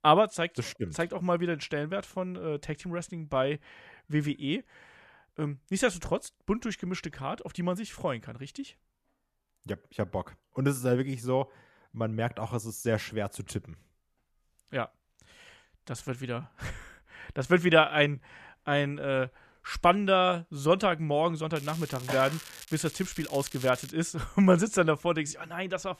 aber zeigt, das zeigt auch mal wieder den Stellenwert von äh, Tag Team Wrestling bei WWE, ähm, nichtsdestotrotz bunt durchgemischte Card, auf die man sich freuen kann, richtig? Ja, ich hab Bock. Und es ist halt wirklich so, man merkt auch, es ist sehr schwer zu tippen. Ja. Das wird wieder, das wird wieder ein, ein äh, spannender Sonntagmorgen, Sonntagnachmittag werden, oh. bis das Tippspiel ausgewertet ist. und man sitzt dann davor und denkt sich, oh nein, das war